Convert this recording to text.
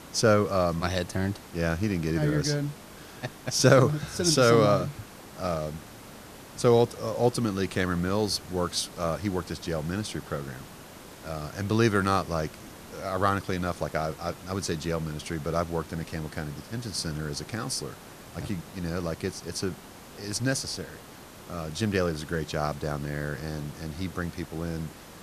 So um my head turned. Yeah, he didn't get either no, of good So Sinister, so uh, so ultimately Cameron Mills works, uh, he worked this jail ministry program, uh, and believe it or not, like ironically enough, like I, I, I, would say jail ministry, but I've worked in a Campbell County detention center as a counselor. Like, yep. you, you know, like it's, it's a, it's necessary. Uh, Jim Daly does a great job down there and, and he bring people in